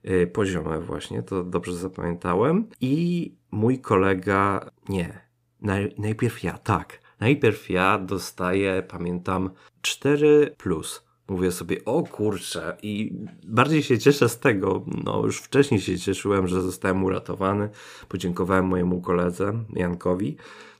y, poziome, właśnie to dobrze zapamiętałem. I mój kolega, nie, naj, najpierw ja, tak, najpierw ja dostaję, pamiętam, 4 plus. Mówię sobie, o kurczę, i bardziej się cieszę z tego, no już wcześniej się cieszyłem, że zostałem uratowany, podziękowałem mojemu koledze Jankowi.